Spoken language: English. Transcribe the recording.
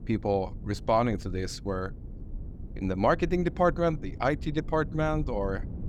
people responding to this were in the marketing department, the IT department, or